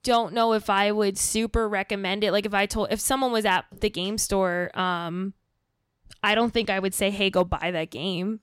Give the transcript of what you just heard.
don't know if I would super recommend it like if I told if someone was at the game store um, I don't think I would say hey go buy that game